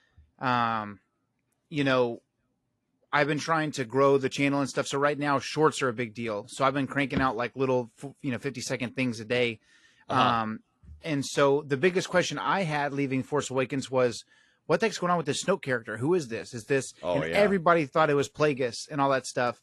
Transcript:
um you know, I've been trying to grow the channel and stuff. So, right now, shorts are a big deal. So, I've been cranking out like little, you know, 50 second things a day. Uh-huh. um And so, the biggest question I had leaving Force Awakens was, what the heck's going on with this Snoke character? Who is this? Is this, oh, you know, yeah. everybody thought it was Plagueis and all that stuff.